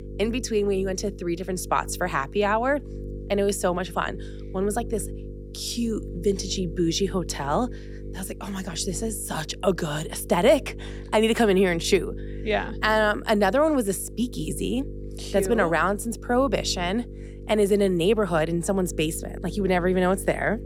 in between we went to three different spots for happy hour and it was so much fun. One was like this cute vintage bougie hotel I was like, oh my gosh, this is such a good aesthetic. I need to come in here and shoot. Yeah. And um, Another one was a speakeasy Cute. that's been around since Prohibition and is in a neighborhood in someone's basement. Like you would never even know it's there.